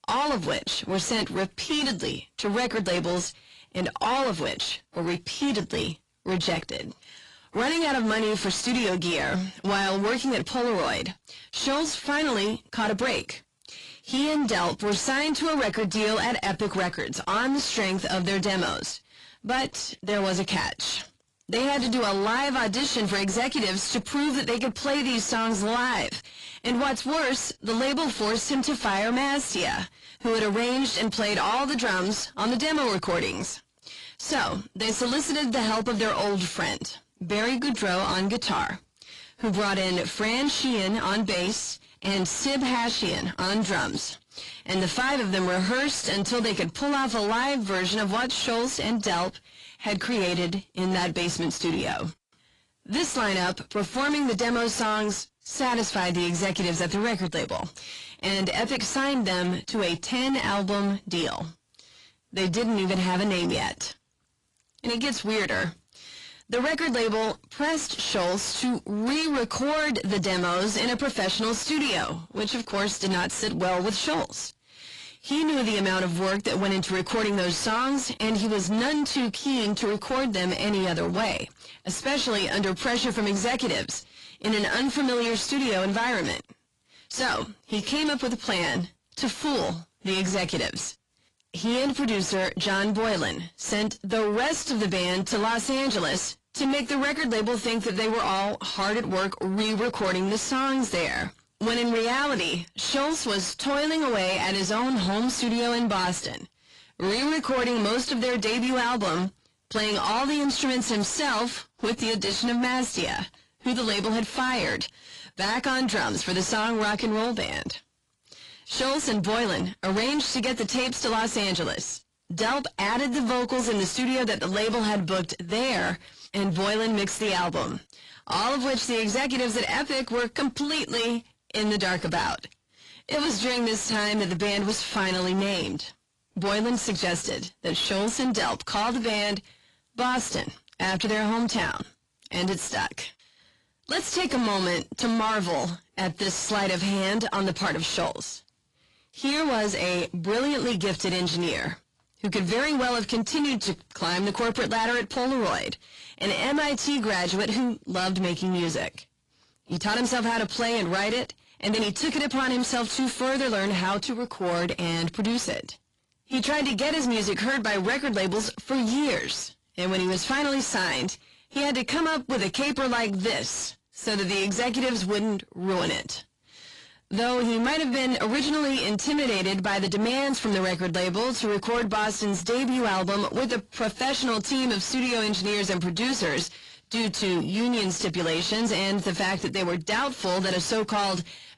all of which were sent repeatedly to record labels and all of which were repeatedly rejected. Running out of money for studio gear while working at Polaroid, Schultz finally caught a break. He and Delp were signed to a record deal at Epic Records on the strength of their demos. But there was a catch. They had to do a live audition for executives to prove that they could play these songs live. And what's worse, the label forced him to fire Mastia, who had arranged and played all the drums on the demo recordings. So they solicited the help of their old friend. Barry Goudreau on guitar, who brought in Fran Sheehan on bass and Sib Hashian on drums. And the five of them rehearsed until they could pull off a live version of what Schultz and Delp had created in that basement studio. This lineup, performing the demo songs, satisfied the executives at the record label, and Epic signed them to a 10 album deal. They didn't even have a name yet. And it gets weirder. The record label pressed Schultz to re record the demos in a professional studio, which of course did not sit well with Schultz. He knew the amount of work that went into recording those songs, and he was none too keen to record them any other way, especially under pressure from executives in an unfamiliar studio environment. So he came up with a plan to fool the executives. He and producer John Boylan sent the rest of the band to Los Angeles to make the record label think that they were all hard at work re recording the songs there. When in reality, Schultz was toiling away at his own home studio in Boston, re recording most of their debut album, playing all the instruments himself with the addition of Mastia, who the label had fired back on drums for the song Rock and Roll Band. Schultz and Boylan arranged to get the tapes to Los Angeles. Delp added the vocals in the studio that the label had booked there, and Boylan mixed the album, all of which the executives at Epic were completely in the dark about. It was during this time that the band was finally named. Boylan suggested that Schultz and Delp call the band Boston after their hometown, and it stuck. Let's take a moment to marvel at this sleight of hand on the part of Schultz. Here was a brilliantly gifted engineer who could very well have continued to climb the corporate ladder at Polaroid, an MIT graduate who loved making music. He taught himself how to play and write it, and then he took it upon himself to further learn how to record and produce it. He tried to get his music heard by record labels for years, and when he was finally signed, he had to come up with a caper like this so that the executives wouldn't ruin it. Though he might have been originally intimidated by the demands from the record label to record Boston's debut album with a professional team of studio engineers and producers due to union stipulations and the fact that they were doubtful that a so called